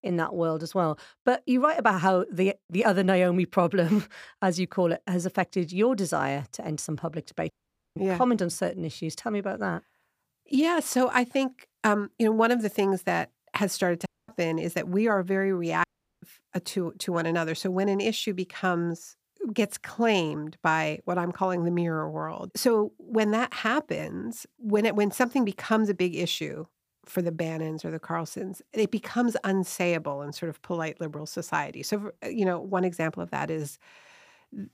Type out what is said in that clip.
in that world as well, but you write about how the the other Naomi problem, as you call it, has affected your desire to end some public debates yeah. comment on certain issues. Tell me about that. Yeah, so I think um, you know one of the things that has started to happen is that we are very reactive uh, to to one another. So when an issue becomes gets claimed by what I'm calling the mirror world, so when that happens, when it when something becomes a big issue for the bannons or the carlsons it becomes unsayable in sort of polite liberal society so you know one example of that is